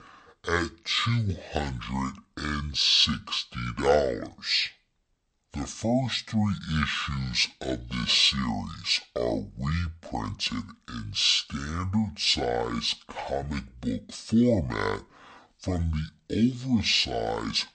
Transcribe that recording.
at $260. The first three issues of this series are reprinted in standard size comic book format from the oversized